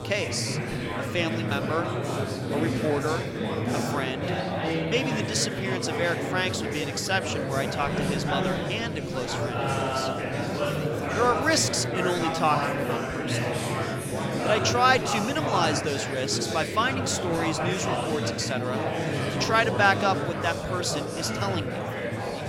case, a family member, a reporter, a friend. Maybe the disappearance of Eric Franks would be an exception where I talked to his mother and a close friend of his. There are risks in only talking to one person. But I try to minimize those risks by finding stories, news reports, etc., to try to back up what that person is telling me.